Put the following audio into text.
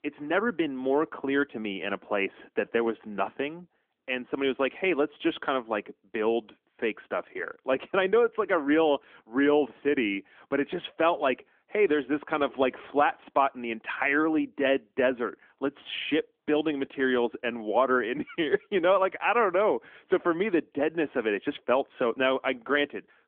it's never been more clear to me in a place that there was nothing and somebody was like, Hey, let's just kind of like build fake stuff here. Like and I know it's like a real, real city, but it just felt like, hey, there's this kind of like flat spot in the entirely dead desert. Let's ship building materials and water in here, you know? Like, I don't know. So for me the deadness of it, it just felt so now I granted,